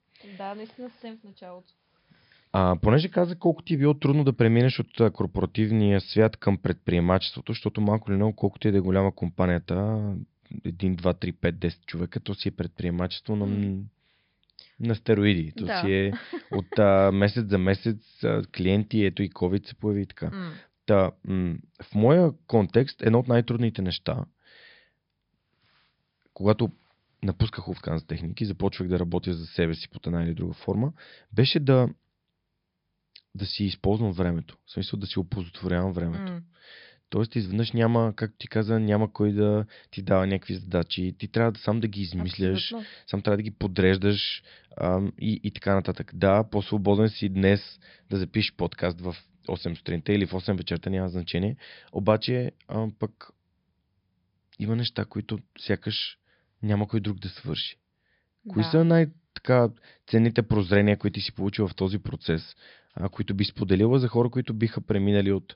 Да, наистина съвсем в началото. А, понеже каза колко ти е било трудно да преминеш от корпоративния свят към предприемачеството, защото малко ли много, колко ти е да е голяма компанията, 1, 2, три 5, 10 човека, то си е предприемачество, но mm. На стероиди, то да. си е от а, месец за месец а, клиенти, ето и COVID се появи така. Mm. Та, м- в моя контекст, едно от най-трудните неща, когато напусках Уфканз техники, започвах да работя за себе си по една или друга форма, беше да, да си използвам времето в смисъл, да си опозотворявам времето. Mm. Тоест, изведнъж няма, както ти каза, няма кой да ти дава някакви задачи. Ти трябва сам да ги измисляш, сам трябва да ги подреждаш а, и, и така нататък. Да, по-свободен си днес да запишеш подкаст в 8 сутринта или в 8 вечерта, няма значение. Обаче, а, пък, има неща, които сякаш няма кой друг да свърши. Да. Кои са най-ценните прозрения, които си получил в този процес? които би споделила за хора, които биха преминали от